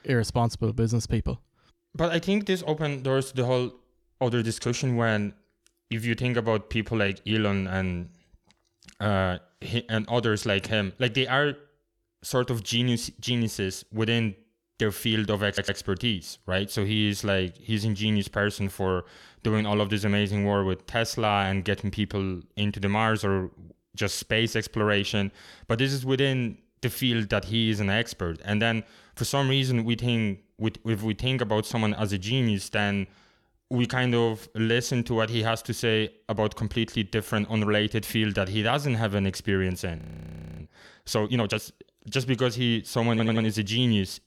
irresponsible business people. But I think this opens doors to the whole other discussion when, if you think about people like Elon and, uh, he, and others like him, like they are sort of genius geniuses within their field of expertise, right? So he's like he's a genius person for doing all of this amazing work with Tesla and getting people into the Mars or. Just space exploration, but this is within the field that he is an expert. And then, for some reason, we think if we think about someone as a genius, then we kind of listen to what he has to say about completely different, unrelated field that he doesn't have an experience in. So you know, just just because he someone is a genius,